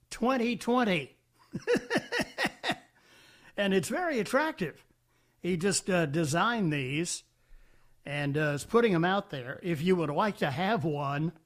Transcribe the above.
and it's very attractive. He just uh, designed these and uh, is putting them out there. If you would like to have one,